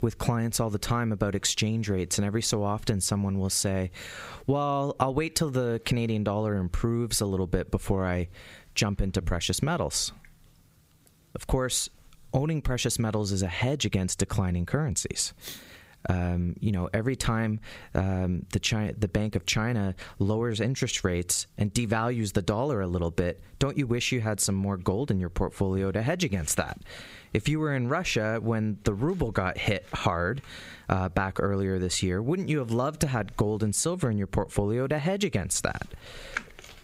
with clients all the time about exchange rates, and every so often someone will say, Well, I'll wait till the Canadian dollar improves a little bit before I jump into precious metals. Of course, owning precious metals is a hedge against declining currencies. Um, you know, every time um, the, china, the bank of china lowers interest rates and devalues the dollar a little bit, don't you wish you had some more gold in your portfolio to hedge against that? if you were in russia when the ruble got hit hard uh, back earlier this year, wouldn't you have loved to have gold and silver in your portfolio to hedge against that?